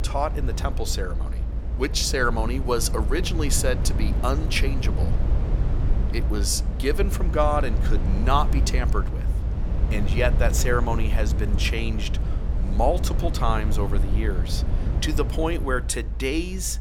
taught in the temple ceremony, which ceremony was originally said to be unchangeable. It was given from God and could not be tampered with. And yet that ceremony has been changed. Multiple times over the years, to the point where today's